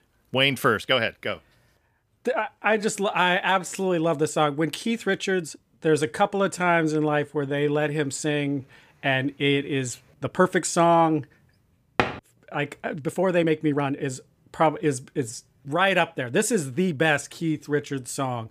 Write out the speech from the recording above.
Wayne first. Go ahead. Go. I just I absolutely love the song when Keith Richards. There's a couple of times in life where they let him sing, and it is the perfect song. Like before they make me run is probably is is right up there. This is the best Keith Richards song